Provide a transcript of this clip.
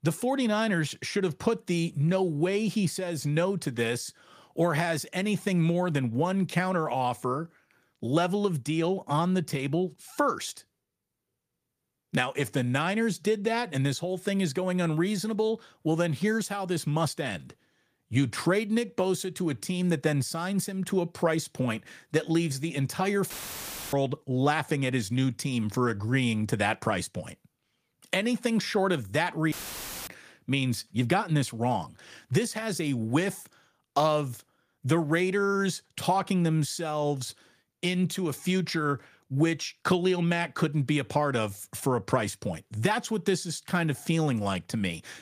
The 49ers should have put the no way he says no to this or has anything more than one counter offer level of deal on the table first. Now, if the Niners did that and this whole thing is going unreasonable, well, then here's how this must end. You trade Nick Bosa to a team that then signs him to a price point that leaves the entire world laughing at his new team for agreeing to that price point. Anything short of that reaction means you've gotten this wrong. This has a whiff of the Raiders talking themselves. Into a future which Khalil Mack couldn't be a part of for a price point. That's what this is kind of feeling like to me.